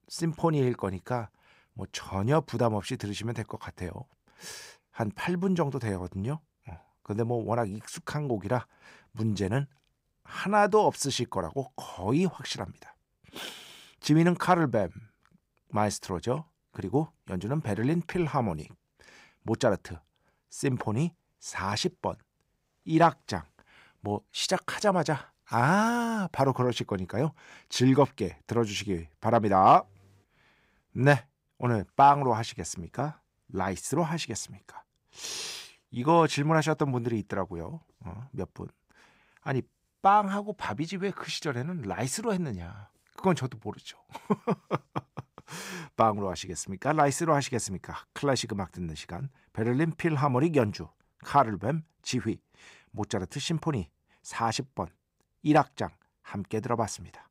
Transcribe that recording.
심포니일 거니까 뭐 전혀 부담 없이 들으시면 될것 같아요. 한 8분 정도 되거든요. 어. 근데 뭐 워낙 익숙한 곡이라 문제는 하나도 없으실 거라고 거의 확실합니다. 지민은 카를뱀, 마이스트로죠 그리고 연주는 베를린 필하모닉, 모짜르트, 심포니 40번, 1악장 뭐, 시작하자마자, 아, 바로 그러실 거니까요. 즐겁게 들어주시기 바랍니다. 네. 오늘 빵으로 하시겠습니까? 라이스로 하시겠습니까? 이거 질문하셨던 분들이 있더라고요. 어, 몇 분. 아니, 빵하고 밥이지 왜그 시절에는 라이스로 했느냐? 그건 저도 모르죠. 빵으로 하시겠습니까? 라이스로 하시겠습니까? 클래식 음악 듣는 시간. 베를린 필하모닉 연주. 카를뱀 지휘. 모차르트 심포니 40번 1악장 함께 들어봤습니다